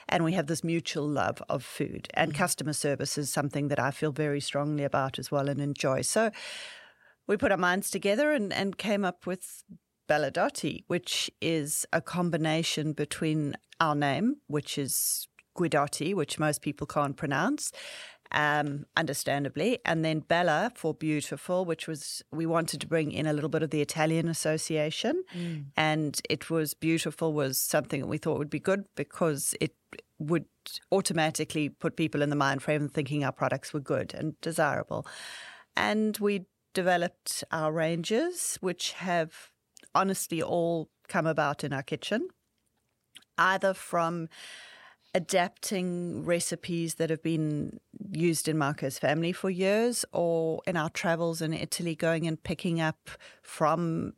and we have this mutual love of food and mm-hmm. customer service is something that I feel very strongly about as well and enjoy. So we put our minds together and, and came up with. Belladotti, which is a combination between our name, which is Guidotti, which most people can't pronounce, um, understandably, and then Bella for beautiful, which was we wanted to bring in a little bit of the Italian association, mm. and it was beautiful was something that we thought would be good because it would automatically put people in the mind frame thinking our products were good and desirable, and we developed our ranges which have honestly all come about in our kitchen either from adapting recipes that have been used in Marco's family for years or in our travels in Italy going and picking up from